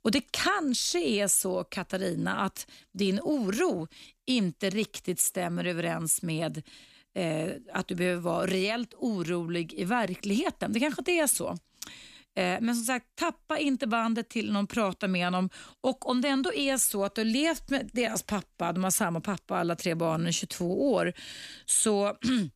Och Det kanske är så, Katarina, att din oro inte riktigt stämmer överens med eh, att du behöver vara rejält orolig i verkligheten. Det kanske det är så. Men som sagt, tappa inte bandet till någon, prata med honom. Om det ändå är så att du har levt med deras pappa, de har samma pappa alla tre barnen 22 år, så